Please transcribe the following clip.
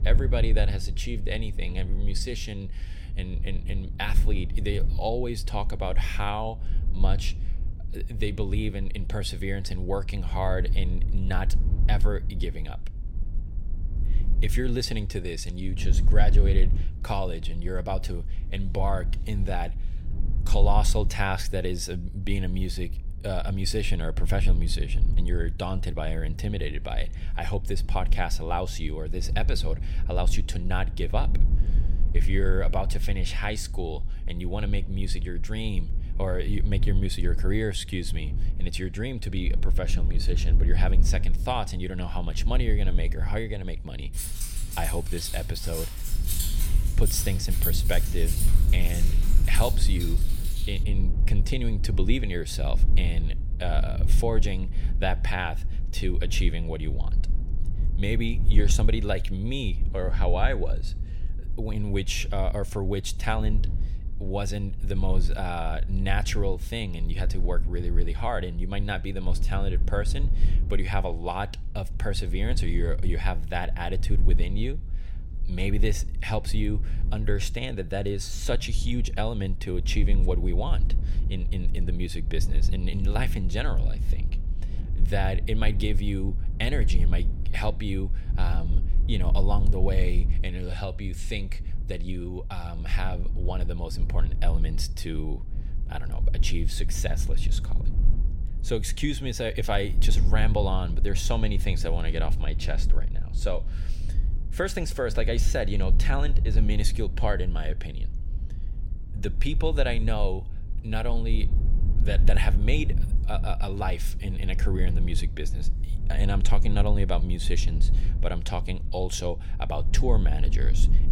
everybody that has achieved anything, every musician and, and, and athlete, they always talk about how much they believe in, in perseverance and working hard and not ever giving up. if you're listening to this and you just graduated college and you're about to embark in that, Colossal task that is being a music, uh, a musician or a professional musician, and you're daunted by it or intimidated by it. I hope this podcast allows you, or this episode allows you to not give up. If you're about to finish high school and you want to make music your dream or you make your music your career, excuse me, and it's your dream to be a professional musician, but you're having second thoughts and you don't know how much money you're going to make or how you're going to make money, I hope this episode puts things in perspective and helps you. In continuing to believe in yourself and uh, forging that path to achieving what you want, maybe you're somebody like me or how I was, in which uh, or for which talent wasn't the most uh, natural thing, and you had to work really, really hard. And you might not be the most talented person, but you have a lot of perseverance, or you you have that attitude within you. Maybe this helps you understand that that is such a huge element to achieving what we want in in in the music business and in, in life in general. I think that it might give you energy it might help you, um, you know, along the way, and it'll help you think that you um, have one of the most important elements to, I don't know, achieve success. Let's just call it. So, excuse me if I just ramble on, but there's so many things I want to get off my chest right now. So. First things first, like I said, you know, talent is a minuscule part in my opinion. The people that I know not only that, that have made a, a life in, in a career in the music business, and I'm talking not only about musicians, but I'm talking also about tour managers